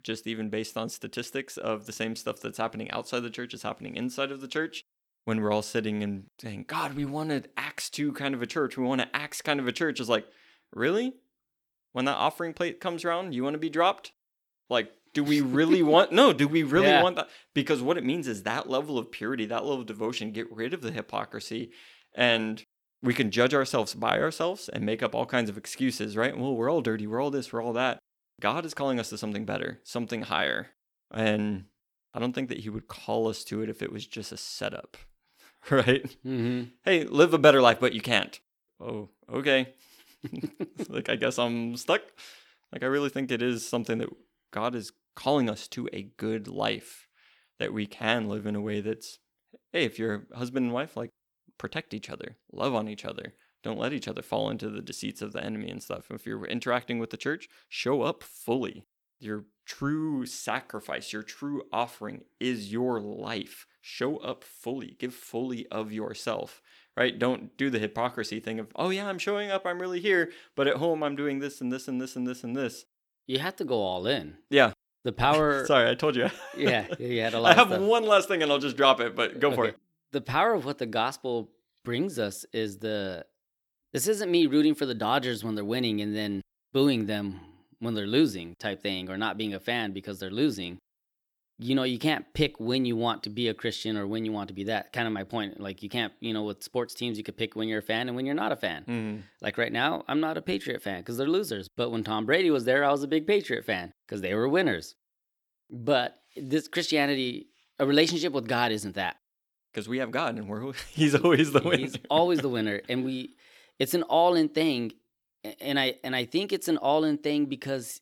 just even based on statistics of the same stuff that's happening outside the church is happening inside of the church when we're all sitting and saying god we want an ax to kind of a church we want to ax kind of a church is like really when that offering plate comes around you want to be dropped like do we really want no do we really yeah. want that because what it means is that level of purity that level of devotion get rid of the hypocrisy and we can judge ourselves by ourselves and make up all kinds of excuses, right? Well, we're all dirty. We're all this. We're all that. God is calling us to something better, something higher. And I don't think that He would call us to it if it was just a setup, right? Mm-hmm. Hey, live a better life, but you can't. Oh, okay. like I guess I'm stuck. Like I really think it is something that God is calling us to a good life that we can live in a way that's hey, if you're husband and wife, like. Protect each other, love on each other, don't let each other fall into the deceits of the enemy and stuff. if you're interacting with the church, show up fully. your true sacrifice, your true offering is your life. Show up fully, give fully of yourself, right? don't do the hypocrisy thing of oh yeah, I'm showing up, I'm really here, but at home I'm doing this and this and this and this and this. you have to go all in, yeah, the power sorry, I told you yeah you had a lot I of have stuff. one last thing, and I'll just drop it, but go okay. for it. The power of what the gospel brings us is the. This isn't me rooting for the Dodgers when they're winning and then booing them when they're losing, type thing, or not being a fan because they're losing. You know, you can't pick when you want to be a Christian or when you want to be that. Kind of my point. Like, you can't, you know, with sports teams, you could pick when you're a fan and when you're not a fan. Mm-hmm. Like right now, I'm not a Patriot fan because they're losers. But when Tom Brady was there, I was a big Patriot fan because they were winners. But this Christianity, a relationship with God isn't that. Because we have God, and we're, He's always the winner. he's always the winner, and we—it's an all-in thing, and I—and I think it's an all-in thing because